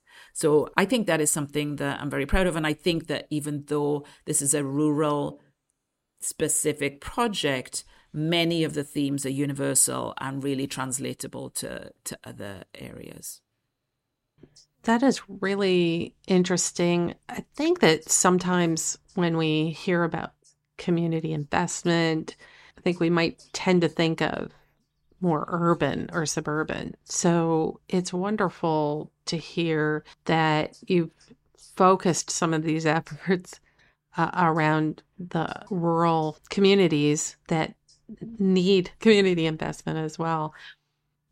so i think that is something that i'm very proud of and i think that even though this is a rural specific project Many of the themes are universal and really translatable to, to other areas. That is really interesting. I think that sometimes when we hear about community investment, I think we might tend to think of more urban or suburban. So it's wonderful to hear that you've focused some of these efforts uh, around the rural communities that. Need community investment as well,